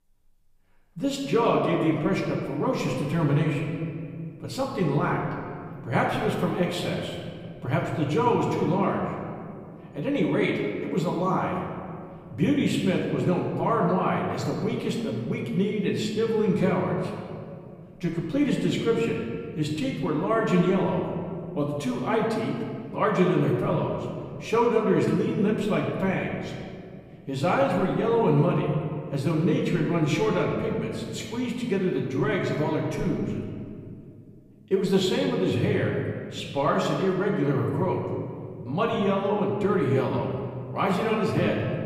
This jaw gave the impression of ferocious determination, but something lacked. Perhaps it was from excess. Perhaps the jaw was too large. At any rate, it was a lie. Beauty Smith was known far and wide as the weakest of weak kneed and sniveling cowards. To complete his description, his teeth were large and yellow, while the two eye teeth, larger than their fellows, showed under his lean lips like fangs. His eyes were yellow and muddy, as though nature had run short on pigments and squeezed together the dregs of all her tubes. It was the same with his hair sparse and irregular of growth muddy yellow and dirty yellow rising on his head